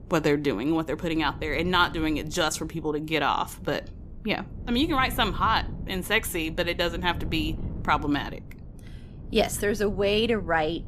what they're doing what they're putting out there and not doing it just for people to get off but yeah i mean you can write something hot and sexy but it doesn't have to be problematic yes there's a way to write